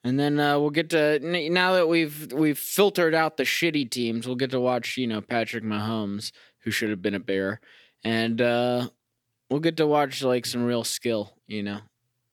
and then uh we'll get to now that we've we've filtered out the shitty teams we'll get to watch you know patrick mahomes who should have been a bear and uh we'll get to watch like some real skill you know